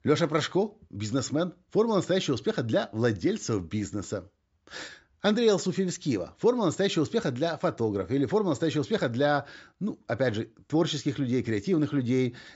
Леша Прошко, бизнесмен, формула настоящего успеха для владельцев бизнеса. Андрей Алсуфьевский, формула настоящего успеха для фотографа, или формула настоящего успеха для, ну, опять же, творческих людей, креативных людей,